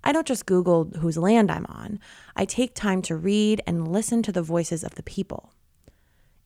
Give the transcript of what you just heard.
i don't just google whose land i'm on i take time to read and listen to the voices of the people